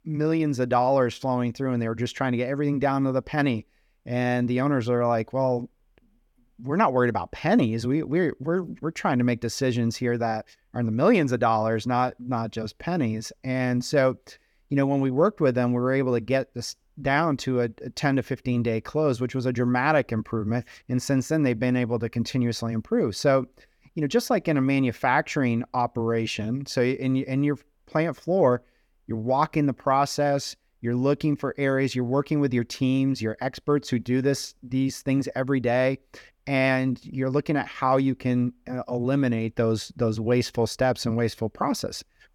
millions of dollars flowing through, and they were just trying to get everything down to the penny. And the owners are like, "Well, we're not worried about pennies. We are are we're, we're trying to make decisions here that are in the millions of dollars, not not just pennies." And so, you know, when we worked with them, we were able to get this down to a, a 10 to 15 day close, which was a dramatic improvement. And since then, they've been able to continuously improve. So. You know, just like in a manufacturing operation, so in, in your plant floor, you're walking the process, you're looking for areas, you're working with your teams, your experts who do this these things every day, and you're looking at how you can eliminate those those wasteful steps and wasteful process.